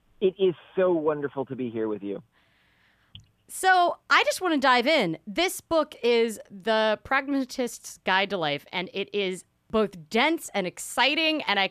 it is so wonderful to be here with you. So, I just want to dive in. This book is The Pragmatist's Guide to Life, and it is both dense and exciting. And I